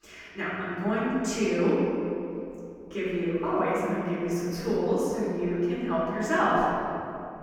Now I'm going to give you always I'm going to give you some tools so you can help yourself.